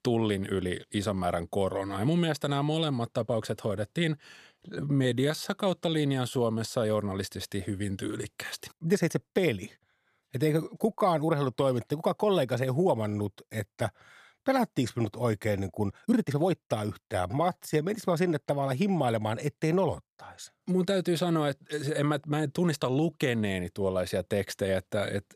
tullin yli ison määrän koronaa. Ja mun mielestä nämä molemmat tapaukset hoidettiin mediassa kautta linjan Suomessa journalistisesti hyvin tyylikkäästi. Miten se itse peli? Että eikö kukaan urheilutoimittaja, kukaan kollega se ei huomannut, että pelättiinkö minut oikein, kun kun yritettiinkö voittaa yhtään matsia, menisikö vaan sinne tavalla himmailemaan, ettei nolottaisi? Mun täytyy sanoa, että en mä, mä en tunnista lukeneeni tuollaisia tekstejä, että, että,